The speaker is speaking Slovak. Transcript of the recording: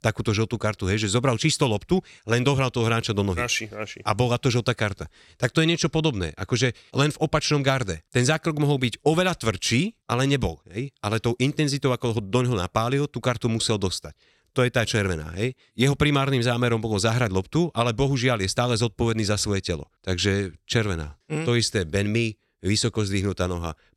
takúto žltú kartu, hej, že zobral čisto loptu, len dohral toho hráča do nohy. Ráši, ráši. A bola to žltá karta. Tak to je niečo podobné, akože len v opačnom garde. Ten zákrok mohol byť oveľa tvrdší, ale nebol. Hej? Ale tou intenzitou, ako doňho do napálil, tú kartu musel dostať. To je tá červená. Hej? Jeho primárnym zámerom bolo zahrať loptu, ale bohužiaľ je stále zodpovedný za svoje telo. Takže červená. Mm. To isté. Benmi vysoko zdvihnutá noha,